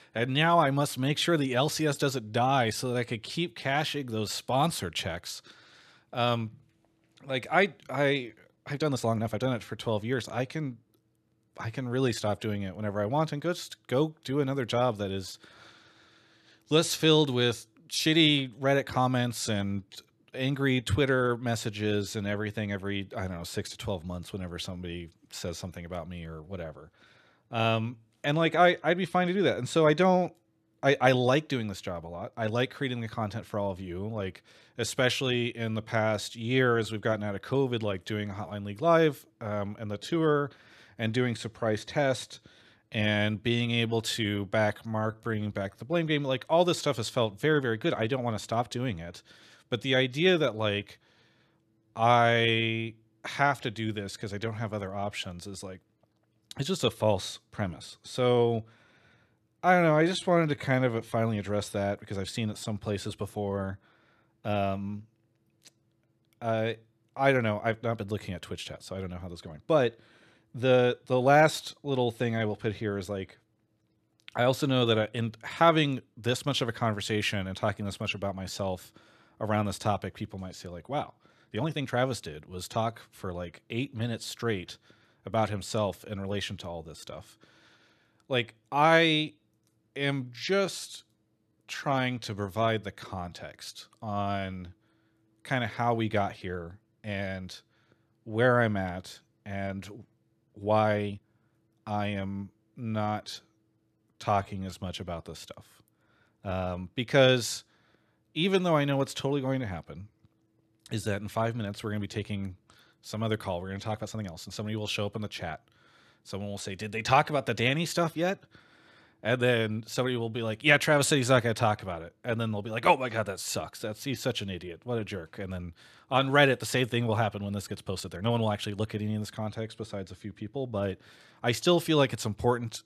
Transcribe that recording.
and now I must make sure the LCS doesn't die so that I could keep cashing those sponsor checks. Um, like I I I've done this long enough I've done it for 12 years I can I can really stop doing it whenever I want and go just go do another job that is less filled with shitty reddit comments and angry Twitter messages and everything every I don't know six to twelve months whenever somebody says something about me or whatever um and like I I'd be fine to do that and so I don't I, I like doing this job a lot i like creating the content for all of you like especially in the past year as we've gotten out of covid like doing hotline league live um, and the tour and doing surprise test and being able to back mark bringing back the blame game like all this stuff has felt very very good i don't want to stop doing it but the idea that like i have to do this because i don't have other options is like it's just a false premise so I don't know. I just wanted to kind of finally address that because I've seen it some places before. Um, I I don't know. I've not been looking at Twitch chat, so I don't know how is going. But the the last little thing I will put here is like, I also know that in having this much of a conversation and talking this much about myself around this topic, people might say like, "Wow, the only thing Travis did was talk for like eight minutes straight about himself in relation to all this stuff." Like I. Am just trying to provide the context on kind of how we got here and where I'm at and why I am not talking as much about this stuff. Um, because even though I know what's totally going to happen, is that in five minutes we're going to be taking some other call. We're going to talk about something else, and somebody will show up in the chat. Someone will say, "Did they talk about the Danny stuff yet?" and then somebody will be like yeah travis city's not going to talk about it and then they'll be like oh my god that sucks that's he's such an idiot what a jerk and then on reddit the same thing will happen when this gets posted there no one will actually look at any of this context besides a few people but i still feel like it's important